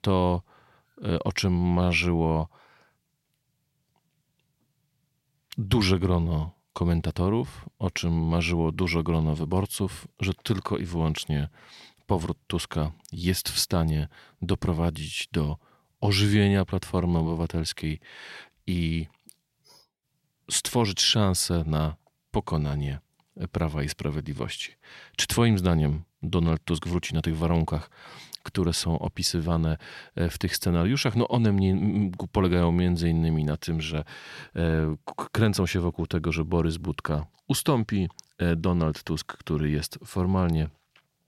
to, o czym marzyło duże grono komentatorów, o czym marzyło duże grono wyborców, że tylko i wyłącznie. Powrót Tuska jest w stanie doprowadzić do ożywienia Platformy Obywatelskiej i stworzyć szansę na pokonanie prawa i sprawiedliwości. Czy twoim zdaniem Donald Tusk wróci na tych warunkach, które są opisywane w tych scenariuszach? No One mniej, m, polegają między innymi na tym, że e, kręcą się wokół tego, że Borys Budka ustąpi, e, Donald Tusk, który jest formalnie,